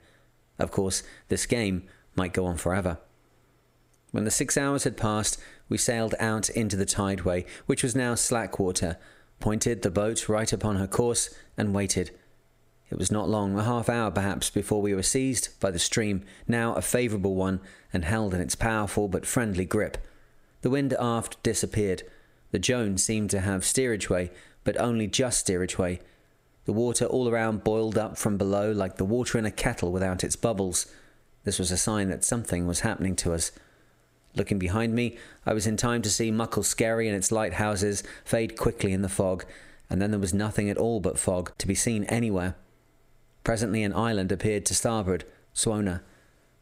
Of course, this game might go on forever. When the six hours had passed, we sailed out into the tideway, which was now slack water, pointed the boat right upon her course, and waited. It was not long—a half hour, perhaps—before we were seized by the stream, now a favourable one, and held in its powerful but friendly grip. The wind aft disappeared. The Jones seemed to have steerage way, but only just steerage way. The water all around boiled up from below like the water in a kettle without its bubbles. This was a sign that something was happening to us. Looking behind me, I was in time to see Muckle Skerry and its lighthouses fade quickly in the fog, and then there was nothing at all but fog to be seen anywhere presently an island appeared to starboard swona